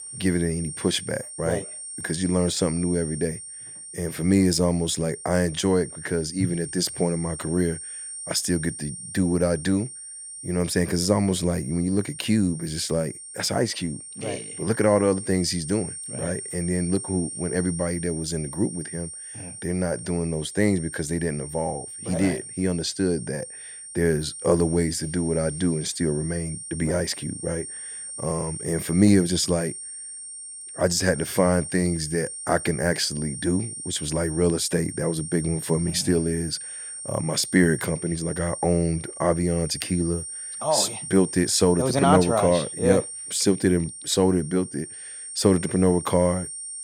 giving it any pushback, right? right? Because you learn something new every day, and for me, it's almost like I enjoy it because even at this point in my career, I still get to do what I do. You know what I'm saying? Because it's almost like when you look at Cube, it's just like that's Ice Cube. Right. But look at all the other things he's doing, right. right? And then look who, when everybody that was in the group with him, yeah. they're not doing those things because they didn't evolve. He right. did. He understood that there's other ways to do what I do and still remain to be right. Ice Cube, right? Um, and for me, it was just like I just had to find things that I can actually do, which was like real estate. That was a big one for me. Yeah. Still is. Uh, my spirit companies, like I owned Avion Tequila. Oh, yeah. Built it, sold it to it it Panova Car. Yeah. Yep. Silted and sold it, built it. Sold it to Panova Car.